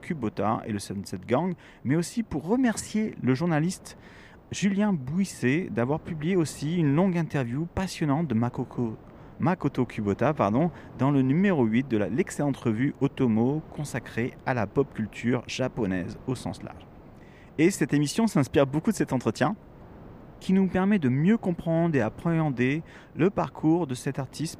Kubota et le Sunset Gang. Mais aussi pour remercier le journaliste Julien Bouissé d'avoir publié aussi une longue interview passionnante de Makoko, Makoto Kubota pardon, dans le numéro 8 de l'excellente revue Otomo consacrée à la pop culture japonaise au sens large. Et cette émission s'inspire beaucoup de cet entretien qui nous permet de mieux comprendre et appréhender le parcours de cet artiste